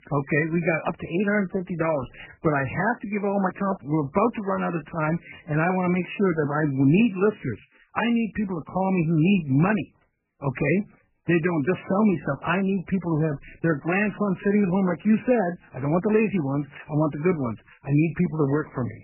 Okay, we got up to $850, but I have to give all my comp. We're about to run out of time, and I want to make sure that I need listers. I need people to call me who need money. Okay? They don't just sell me stuff. I need people who have their grandsons sitting at home, like you said. I don't want the lazy ones. I want the good ones. I need people to work for me.